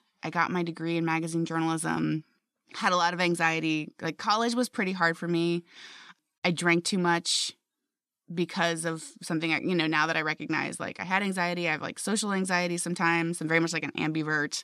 I got my degree in magazine journalism, had a lot of anxiety. Like college was pretty hard for me. I drank too much because of something, I, you know, now that I recognize like I had anxiety, I have like social anxiety sometimes. I'm very much like an ambivert.